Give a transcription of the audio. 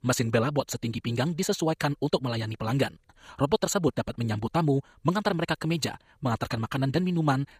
Mesin bela bot setinggi pinggang disesuaikan untuk melayani pelanggan. Robot tersebut dapat menyambut tamu, mengantar mereka ke meja, mengantarkan makanan dan minuman,